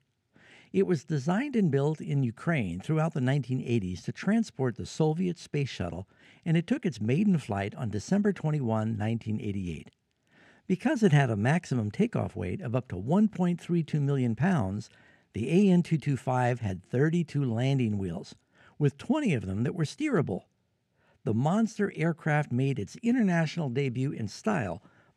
It was designed and built in Ukraine throughout the 1980s to transport the Soviet space shuttle. And it took its maiden flight on December 21, 1988. Because it had a maximum takeoff weight of up to 1.32 million pounds, the AN 225 had 32 landing wheels, with 20 of them that were steerable. The monster aircraft made its international debut in style